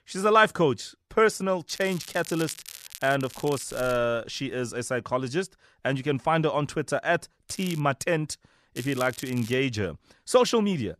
she's a life coach personal change catalyst and of course uh, she is a psychologist and you can find her on twitter at tmatent if you'd like to engage her social media